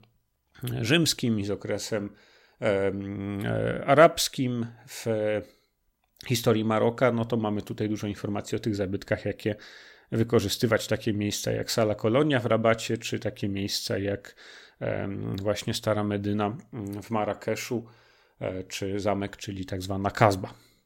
rzymskim, z okresem arabskim w historii Maroka, no to mamy tutaj dużo informacji o tych zabytkach, jakie Wykorzystywać takie miejsca jak Sala Kolonia w Rabacie czy takie miejsca jak właśnie Stara Medyna w Marrakeszu czy zamek, czyli tak zwana Kasba.